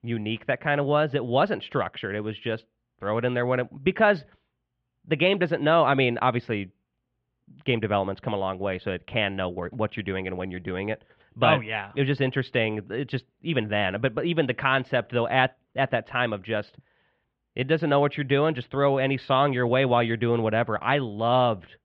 unique that kind of was. It wasn't structured, it was just throw it in there when it, because the game doesn't know i mean obviously game development's come a long way so it can know where, what you're doing and when you're doing it but oh, yeah it was just interesting it just even then but, but even the concept though at, at that time of just it doesn't know what you're doing just throw any song your way while you're doing whatever i loved